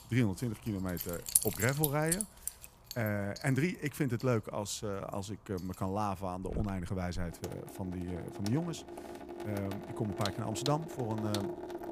320 kilometer op gravel rijden. Uh, en drie, ik vind het leuk als, uh, als ik uh, me kan laven aan de oneindige wijsheid uh, van, die, uh, van die jongens. Uh, ik kom een paar keer naar Amsterdam voor een,